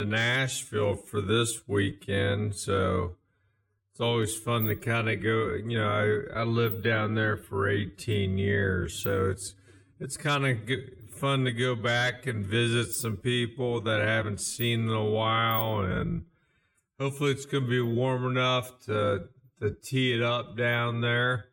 Nashville for this weekend, so it's always fun to kind of go. You know, I, I lived down there for 18 years. So it's it's kind of g- fun to go back and visit some people that I haven't seen in a while. And hopefully it's going to be warm enough to to tee it up down there.